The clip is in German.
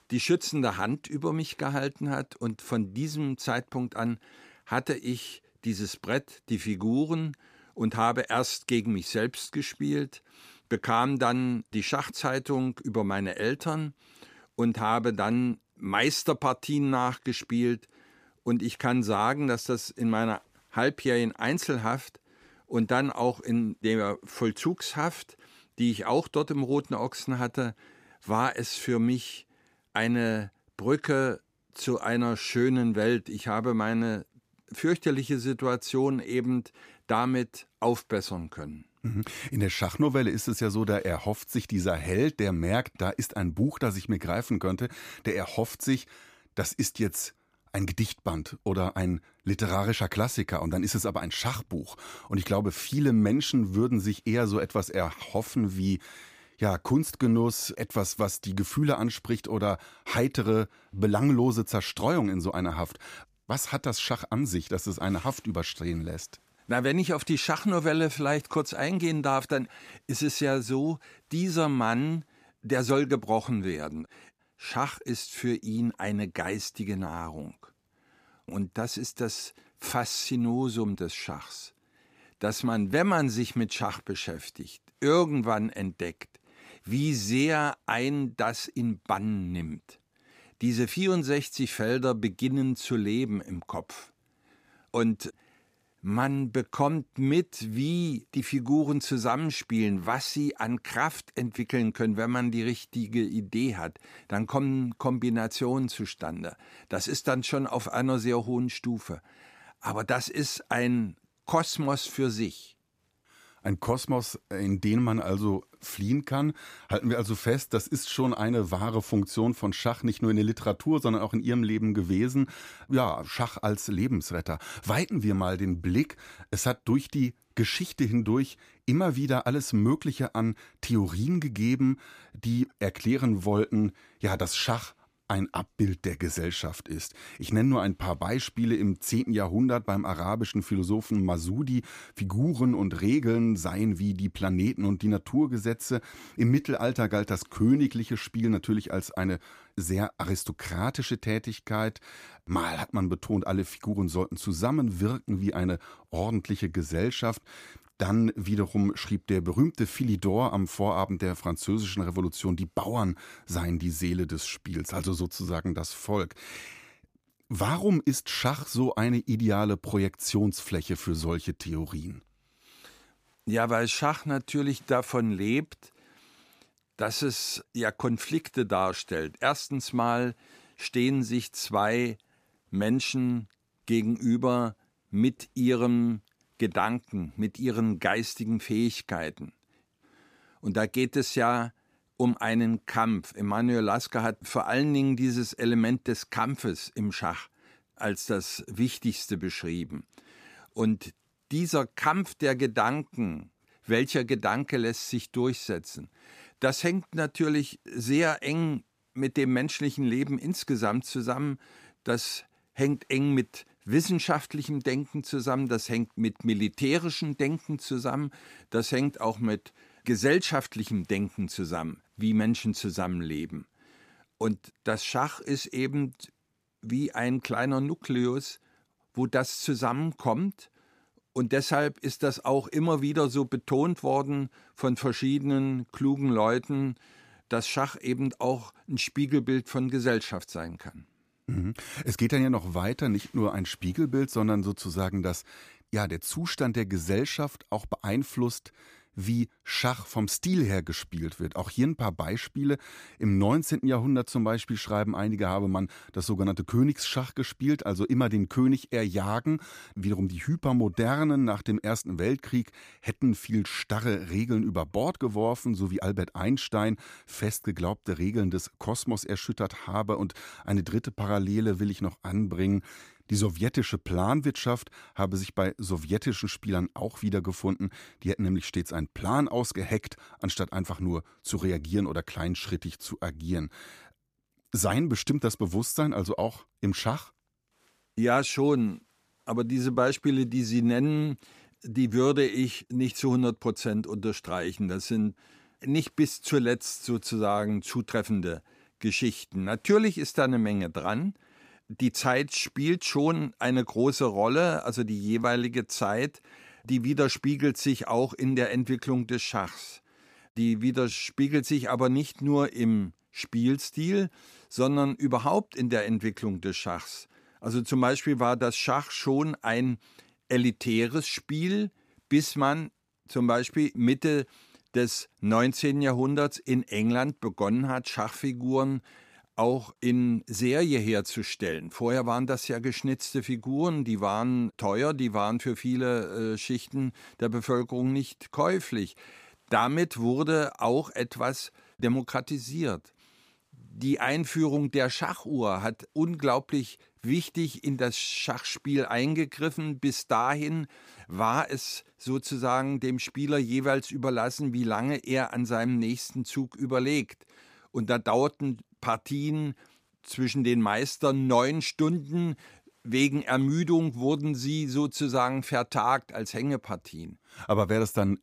die schützende Hand über mich gehalten hat und von diesem Zeitpunkt an hatte ich dieses Brett, die Figuren und habe erst gegen mich selbst gespielt, bekam dann die Schachzeitung über meine Eltern und habe dann Meisterpartien nachgespielt und ich kann sagen, dass das in meiner halbjährigen Einzelhaft und dann auch in der Vollzugshaft, die ich auch dort im Roten Ochsen hatte, war es für mich, eine Brücke zu einer schönen Welt. Ich habe meine fürchterliche Situation eben damit aufbessern können. In der Schachnovelle ist es ja so, da erhofft sich dieser Held, der merkt, da ist ein Buch, das ich mir greifen könnte, der erhofft sich, das ist jetzt ein Gedichtband oder ein literarischer Klassiker, und dann ist es aber ein Schachbuch. Und ich glaube, viele Menschen würden sich eher so etwas erhoffen wie ja, Kunstgenuss, etwas, was die Gefühle anspricht oder heitere, belanglose Zerstreuung in so einer Haft. Was hat das Schach an sich, dass es eine Haft überstehen lässt? Na, wenn ich auf die Schachnovelle vielleicht kurz eingehen darf, dann ist es ja so, dieser Mann, der soll gebrochen werden. Schach ist für ihn eine geistige Nahrung. Und das ist das Faszinosum des Schachs. Dass man, wenn man sich mit Schach beschäftigt, irgendwann entdeckt, wie sehr ein das in Bann nimmt. Diese 64 Felder beginnen zu leben im Kopf. Und man bekommt mit, wie die Figuren zusammenspielen, was sie an Kraft entwickeln können, wenn man die richtige Idee hat. Dann kommen Kombinationen zustande. Das ist dann schon auf einer sehr hohen Stufe. Aber das ist ein Kosmos für sich. Ein Kosmos, in den man also fliehen kann, halten wir also fest. Das ist schon eine wahre Funktion von Schach, nicht nur in der Literatur, sondern auch in ihrem Leben gewesen. Ja, Schach als Lebensretter. Weiten wir mal den Blick. Es hat durch die Geschichte hindurch immer wieder alles Mögliche an Theorien gegeben, die erklären wollten, ja, das Schach ein Abbild der Gesellschaft ist. Ich nenne nur ein paar Beispiele im 10. Jahrhundert beim arabischen Philosophen Masudi. Figuren und Regeln seien wie die Planeten und die Naturgesetze. Im Mittelalter galt das königliche Spiel natürlich als eine sehr aristokratische Tätigkeit. Mal hat man betont, alle Figuren sollten zusammenwirken wie eine ordentliche Gesellschaft. Dann wiederum schrieb der berühmte Philidor am Vorabend der Französischen Revolution, die Bauern seien die Seele des Spiels, also sozusagen das Volk. Warum ist Schach so eine ideale Projektionsfläche für solche Theorien? Ja, weil Schach natürlich davon lebt, dass es ja Konflikte darstellt. Erstens mal stehen sich zwei Menschen gegenüber mit ihrem. Gedanken mit ihren geistigen Fähigkeiten. Und da geht es ja um einen Kampf. Emmanuel Lasker hat vor allen Dingen dieses Element des Kampfes im Schach als das Wichtigste beschrieben. Und dieser Kampf der Gedanken, welcher Gedanke lässt sich durchsetzen, das hängt natürlich sehr eng mit dem menschlichen Leben insgesamt zusammen. Das hängt eng mit Wissenschaftlichem Denken zusammen, das hängt mit militärischem Denken zusammen, das hängt auch mit gesellschaftlichem Denken zusammen, wie Menschen zusammenleben. Und das Schach ist eben wie ein kleiner Nukleus, wo das zusammenkommt. Und deshalb ist das auch immer wieder so betont worden von verschiedenen klugen Leuten, dass Schach eben auch ein Spiegelbild von Gesellschaft sein kann. Es geht dann ja noch weiter, nicht nur ein Spiegelbild, sondern sozusagen, dass ja der Zustand der Gesellschaft auch beeinflusst wie Schach vom Stil her gespielt wird. Auch hier ein paar Beispiele. Im 19. Jahrhundert zum Beispiel schreiben einige, habe man das sogenannte Königsschach gespielt, also immer den König erjagen. Wiederum die Hypermodernen nach dem Ersten Weltkrieg hätten viel starre Regeln über Bord geworfen, so wie Albert Einstein fest geglaubte Regeln des Kosmos erschüttert habe. Und eine dritte Parallele will ich noch anbringen. Die sowjetische Planwirtschaft habe sich bei sowjetischen Spielern auch wiedergefunden. Die hätten nämlich stets einen Plan ausgeheckt, anstatt einfach nur zu reagieren oder kleinschrittig zu agieren. Sein bestimmt das Bewusstsein, also auch im Schach? Ja, schon. Aber diese Beispiele, die Sie nennen, die würde ich nicht zu 100 Prozent unterstreichen. Das sind nicht bis zuletzt sozusagen zutreffende Geschichten. Natürlich ist da eine Menge dran. Die Zeit spielt schon eine große Rolle, also die jeweilige Zeit, die widerspiegelt sich auch in der Entwicklung des Schachs. Die widerspiegelt sich aber nicht nur im Spielstil, sondern überhaupt in der Entwicklung des Schachs. Also zum Beispiel war das Schach schon ein elitäres Spiel, bis man zum Beispiel Mitte des 19. Jahrhunderts in England begonnen hat Schachfiguren, auch in Serie herzustellen. Vorher waren das ja geschnitzte Figuren, die waren teuer, die waren für viele äh, Schichten der Bevölkerung nicht käuflich. Damit wurde auch etwas demokratisiert. Die Einführung der Schachuhr hat unglaublich wichtig in das Schachspiel eingegriffen. Bis dahin war es sozusagen dem Spieler jeweils überlassen, wie lange er an seinem nächsten Zug überlegt. Und da dauerten Partien zwischen den Meistern, neun Stunden, wegen Ermüdung wurden sie sozusagen vertagt als Hängepartien. Aber wäre das dann